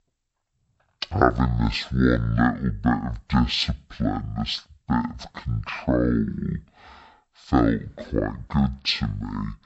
having this one little bit of discipline, this bit of control, felt quite good to me.